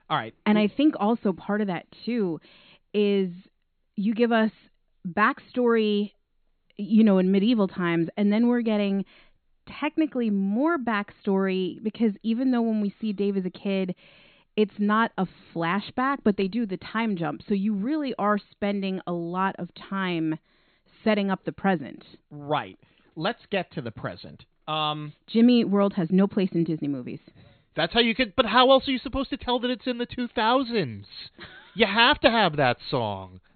All right. And I think also part of that too is you give us backstory, you know, in medieval times, and then we're getting technically more backstory because even though when we see Dave as a kid, it's not a flashback, but they do the time jump. So you really are spending a lot of time setting up the present. Right. Let's get to the present. Um Jimmy World has no place in Disney movies. That's how you could but how else are you supposed to tell that it's in the 2000s? you have to have that song.